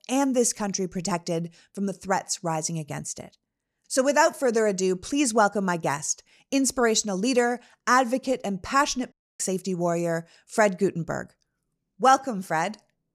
and this country protected from the threats rising against it so without further ado please welcome my guest inspirational leader advocate and passionate safety warrior fred gutenberg welcome fred